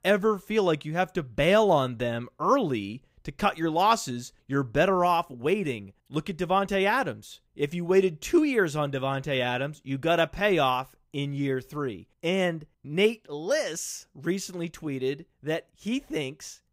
ever feel like you have to bail on them early. To cut your losses, you're better off waiting. Look at Devontae Adams. If you waited two years on Devontae Adams, you got a payoff in year three. And Nate Liss recently tweeted that he thinks